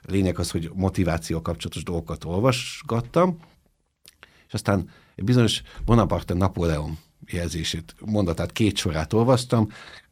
A lényeg az, hogy motiváció kapcsolatos dolgokat olvasgattam. És aztán egy bizonyos Bonaparte-Napoleon jelzését, mondatát két sorát olvastam,